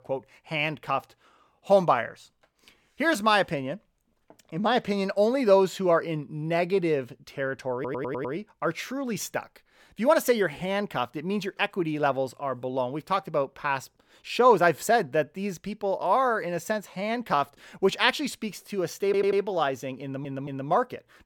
quote handcuffed homebuyers. Here's my opinion. In my opinion, only those who are in negative territory are truly stuck. If you want to say you're handcuffed, it means your equity levels are below. We've talked about past shows. I've said that these people are, in a sense, handcuffed, which actually speaks to a stabilizing in the market